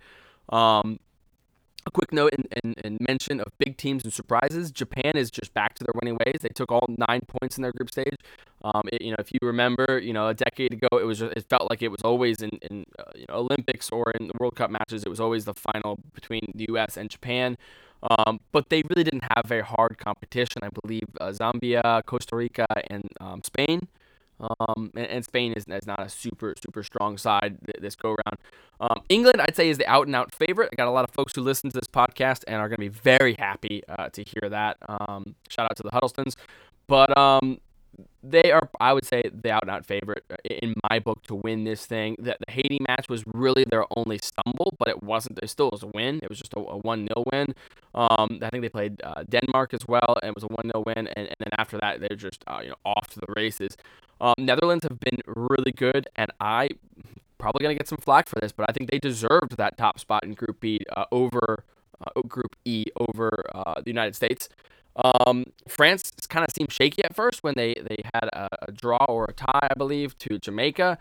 Um, a quick note and mention of big teams and surprises. Japan is just back to their winning ways. They took all nine points in their group stage. Um, it, you know, if you remember, you know, a decade ago, it was. It felt like it was always in in uh, you know Olympics or in the World Cup matches. It was always the final between the U.S. and Japan. Um, but they really didn't have very hard competition. I believe uh, Zambia, Costa Rica, and um, Spain. Um, and, and Spain is is not a super super strong side this go round. Um, England, I'd say, is the out and out favorite. I got a lot of folks who listen to this podcast and are going to be very happy uh, to hear that. Um, shout out to the Huddlestons. But um, they are, I would say, the out and out favorite in my book to win this thing. The, the Haiti match was really their only stumble, but it wasn't. It still was a win. It was just a, a 1 0 win. Um, I think they played uh, Denmark as well, and it was a 1 0 win. And, and then after that, they're just uh, you know, off to the races. Um, Netherlands have been really good, and I. Probably gonna get some flack for this, but I think they deserved that top spot in Group B e, uh, over uh, Group E over uh, the United States. um France kind of seemed shaky at first when they they had a, a draw or a tie, I believe, to Jamaica.